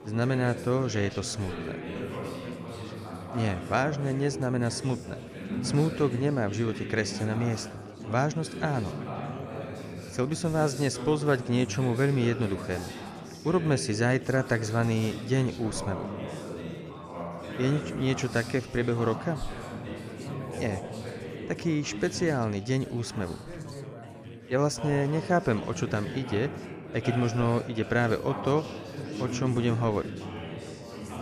znamená to, že je to smutné. Nie, vážne neznamená smutné. Smútok nemá v živote kresťana miesto. Vážnosť áno. Chcel by som vás dnes pozvať k niečomu veľmi jednoduchému. Urobme si zajtra tzv. deň úsmevu. Je nič, niečo také v priebehu roka? Nie, taký špeciálny deň úsmevu. Ja vlastne nechápem, o čo tam ide, aj keď možno ide práve o to, o čom budem hovoriť.